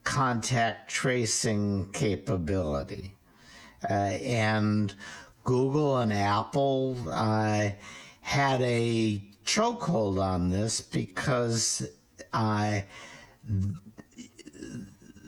contact tracing capability uh, and google and apple uh, had a chokehold on this because i uh,